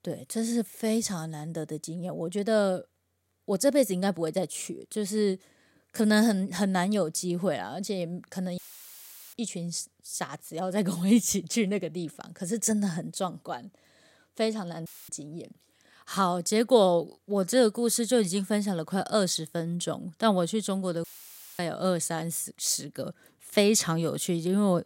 对，这是非常难得的经验，我觉得我这辈子应该不会再去，就是。可能很很难有机会啊，而且也可能也一群傻子要再跟我一起去那个地方。可是真的很壮观，非常难经验。好，结果我这个故事就已经分享了快二十分钟，但我去中国的概有二三十十个，非常有趣，因为我